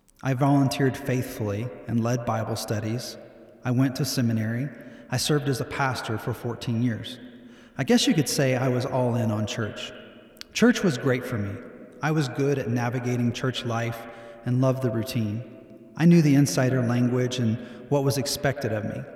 I volunteered faithfully and led Bible studies. I went to seminary i served as a pastor for fourteen years i guess you could say i was all in on church church was great for me i was good at navigating church life and loved the routine i knew the insider language and what was expected of me.